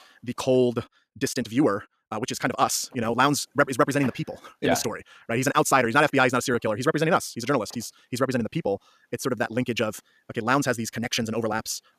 the cold, distant viewer, uh which is kind of us, you know, Lounge rep- is representing the people in yeah. the story. He's an outsider. He's not FBI. He's not a serial killer. He's representing us. He's a journalist. He's he's representing the people. It's sort of that linkage of okay, Lowndes has these connections and overlaps